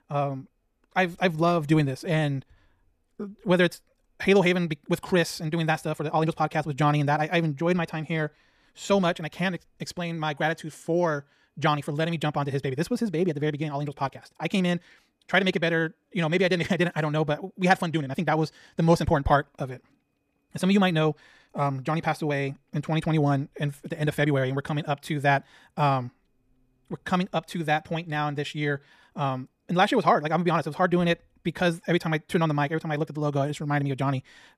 Um, I've I've loved doing this, and whether it's Halo Haven be, with Chris and doing that stuff, or the All Angels podcast with Johnny and that, I, I've enjoyed my time here so much, and I can't ex- explain my gratitude for Johnny for letting me jump onto his baby. This was his baby at the very beginning, All Angels podcast. I came in, try to make it better. You know, maybe I did, maybe I didn't. I don't know, but we had fun doing it. And I think that was the most important part of it. And Some of you might know, um, Johnny passed away in 2021, and f- at the end of February, and we're coming up to that. Um, we're coming up to that point now in this year, um, and last year was hard. Like I'm gonna be honest, it was hard doing it because every time I turned on the mic, every time I looked at the logo, it just reminded me of Johnny